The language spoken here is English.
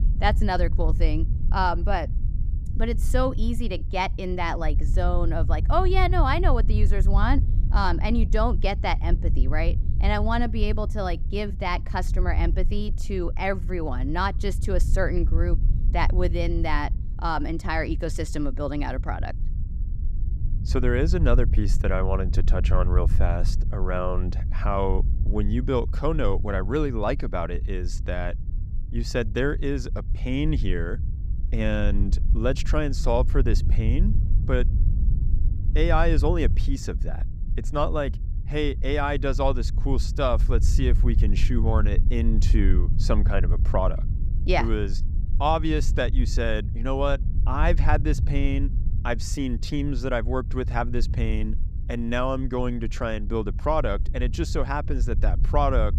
that's another cool thing um but but it's so easy to get in that like zone of like oh yeah no I know what the users want um and you don't get that empathy right and I want to be able to like give that customer empathy to everyone not just to a certain group that within that um, entire ecosystem of building out a product. So there is another piece that I wanted to touch on real fast around how when you built CoNote, what I really like about it is that you said there is a pain here, and let's try and solve for this pain. But AI is only a piece of that. It's not like hey, AI does all this cool stuff. Let's see if we can shoehorn it into some kind of a product. Yeah. It was, obvious that you said you know what i've had this pain i've seen teams that i've worked with have this pain and now i'm going to try and build a product and it just so happens that that